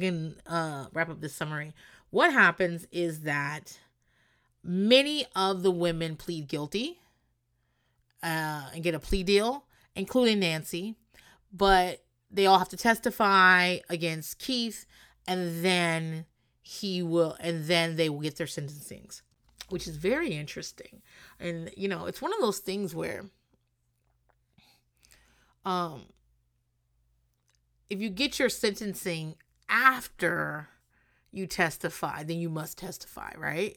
uh, wrap up this summary. What happens is that many of the women plead guilty, uh, and get a plea deal, including Nancy, but they all have to testify against Keith and then he will, and then they will get their sentencings which is very interesting. And you know, it's one of those things where um, if you get your sentencing after you testify, then you must testify, right?